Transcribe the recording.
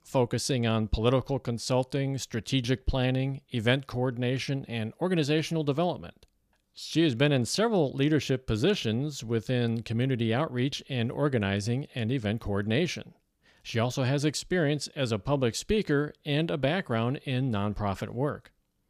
focusing on political consulting, strategic planning, event coordination, and organizational development. She has been in several leadership positions within community outreach and organizing and event coordination. She also has experience as a public speaker and a background in nonprofit work.